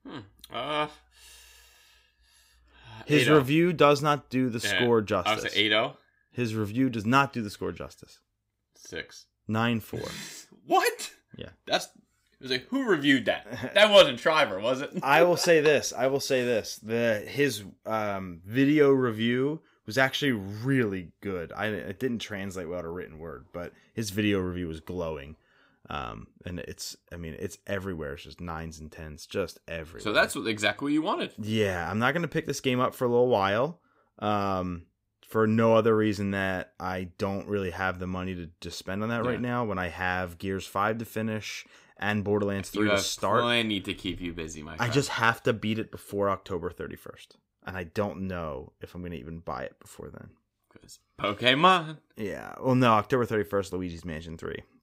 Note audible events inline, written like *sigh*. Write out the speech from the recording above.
hmm. uh, his 8-0. review does not do the yeah. score justice I was at 8-0 his review does not do the score justice 6 9-4 *laughs* what yeah that's it was like who reviewed that that wasn't triver was it *laughs* i will say this i will say this that his um, video review was actually really good i it didn't translate without a written word but his video review was glowing um, and it's i mean it's everywhere it's just nines and tens just everywhere so that's what, exactly what you wanted yeah i'm not going to pick this game up for a little while um, for no other reason that i don't really have the money to, to spend on that yeah. right now when i have gears 5 to finish and Borderlands 3 to start. I need to keep you busy, Michael. I friend. just have to beat it before October 31st. And I don't know if I'm going to even buy it before then. Because Pokemon! Yeah. Well, no, October 31st, Luigi's Mansion